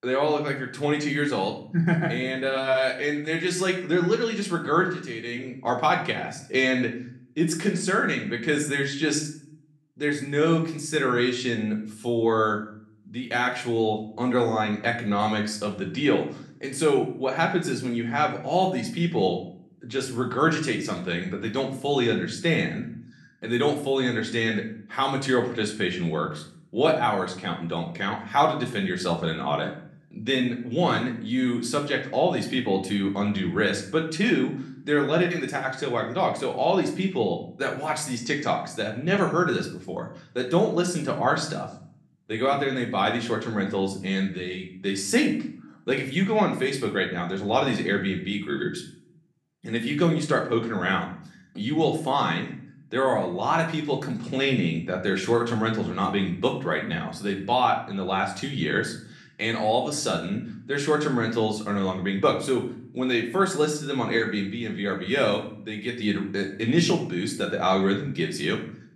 they all look like they're 22 years old and uh, and they're just like they're literally just regurgitating our podcast and it's concerning because there's just there's no consideration for the actual underlying economics of the deal and so what happens is when you have all of these people just regurgitate something that they don't fully understand and they don't fully understand how material participation works what hours count and don't count how to defend yourself in an audit then one, you subject all these people to undue risk, but two, they're letting the tax tail wag the dog. So all these people that watch these TikToks that have never heard of this before, that don't listen to our stuff, they go out there and they buy these short-term rentals and they they sink. Like if you go on Facebook right now, there's a lot of these Airbnb groups, and if you go and you start poking around, you will find there are a lot of people complaining that their short-term rentals are not being booked right now. So they bought in the last two years. And all of a sudden, their short term rentals are no longer being booked. So when they first listed them on Airbnb and VRBO, they get the initial boost that the algorithm gives you